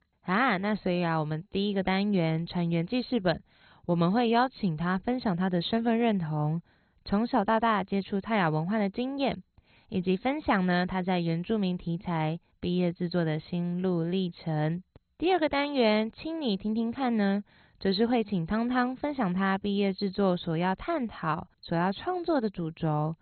啊。那所以啊，我们第一个单元船员记事本，我们会邀请他分享他的身份认同，从小到大接触泰雅文化的经验。以及分享呢，他在原住民题材毕业制作的心路历程。第二个单元，请你听听看呢，就是会请汤汤分享他毕业制作所要探讨、所要创作的主轴